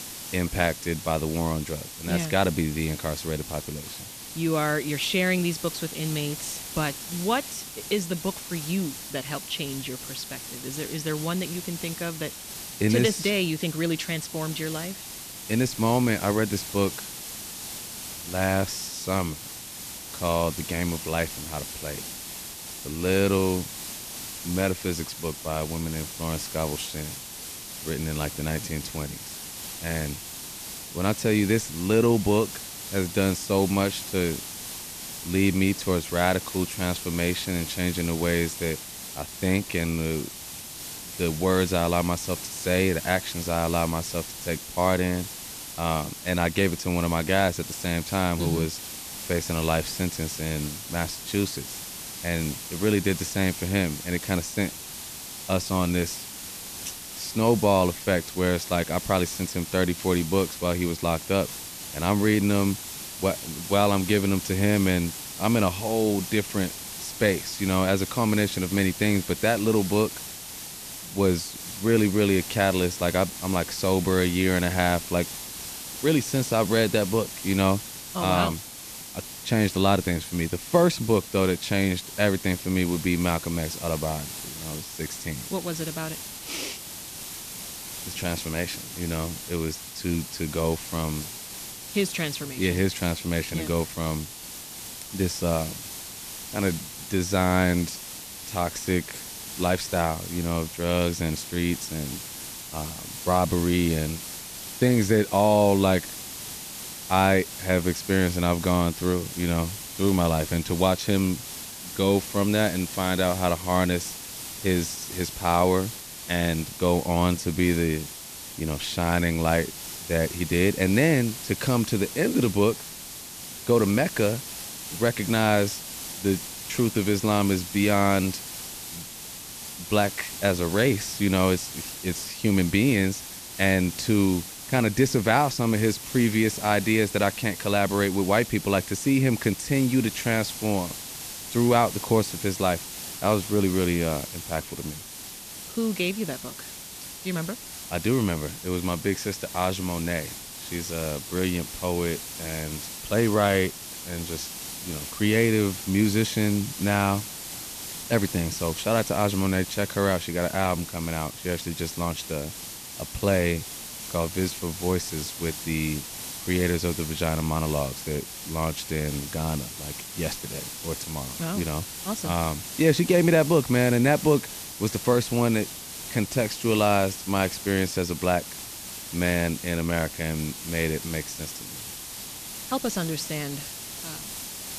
impacted by the war on drugs and that's yeah. got to be the incarcerated population. You are you're sharing these books with inmates, but what is the book for you that helped change your perspective? Is there is there one that you can think of that in to this, this day you think really transformed your life? In this moment, I read this book last summer called The Game of Life and How to Play It. It's a little metaphysics book by a woman named Florence Scovel Shinn. Written in like the 1920s. And when I tell you this little book has done so much to lead me towards radical transformation and changing the ways that I think and the, the words I allow myself to say, the actions I allow myself to take part in. Um, and I gave it to one of my guys at the same time who mm-hmm. was facing a life sentence in Massachusetts. And it really did the same for him. And it kind of sent us on this snowball effect where it's like i probably sent him 30-40 books while he was locked up and i'm reading them while i'm giving them to him and i'm in a whole different space you know as a combination of many things but that little book was really really a catalyst like i'm like sober a year and a half like really since i read that book you know oh, wow. um, i changed a lot of things for me the first book though that changed everything for me would be malcolm x autobiography when i was 16 what was it about it The transformation, you know, it was to to go from his transformation, yeah, his transformation yeah. to go from this um, kind of designed toxic lifestyle, you know, of drugs and streets and um, robbery and things that all like I have experienced and I've gone through, you know, through my life, and to watch him go from that and find out how to harness his his power and go on to be the you know shining light that he did and then to come to the end of the book go to mecca recognize the truth of islam is beyond black as a race you know it's, it's human beings and to kind of disavow some of his previous ideas that i can't collaborate with white people like to see him continue to transform throughout the course of his life that was really really uh, impactful to me who gave you that book? Do you remember? I do remember. It was my big sister, Aja Monet. She's a brilliant poet and playwright and just, you know, creative musician now. Everything. So shout out to Aja Monet. Check her out. She got an album coming out. She actually just launched a a play called Viz for Voices with the creators of the Vagina Monologues that launched in Ghana, like yesterday or tomorrow, oh, you know? Awesome. Um, yeah, she gave me that book, man. And that book was the first one that contextualized my experience as a black man in america and made it make sense to me. help us understand um,